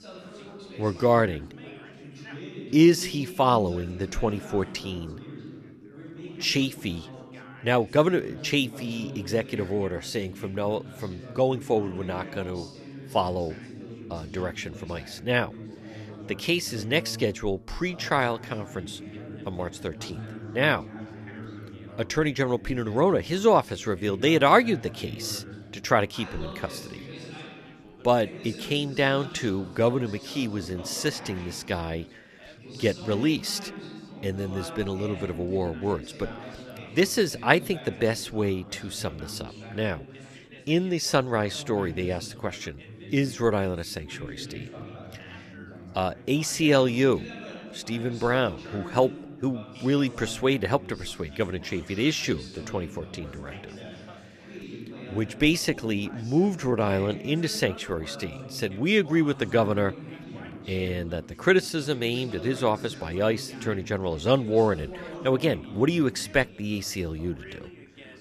regarding is he following the 2014 Chafee? Now, Governor Chafee, executive order saying from no, from going forward, we're not going to follow uh, direction from ICE. Now, the case is next scheduled pre-trial conference on March 13th. Now, Attorney General Peter Nerona, his office revealed they had argued the case to try to keep him in custody. But it came down to Governor McKee was insisting this guy... Get released, and then there's been a little bit of a war of words. But this is, I think, the best way to sum this up. Now, in the sunrise story, they asked the question: Is Rhode Island a sanctuary state? Uh, ACLU, Stephen Brown, who helped, who really persuade, helped to persuade Governor Chafee to issue the 2014 directive, which basically moved Rhode Island into sanctuary state. Said we agree with the governor. And that the criticism aimed at his office by ICE Attorney General is unwarranted. Now again, what do you expect the ACLU to do?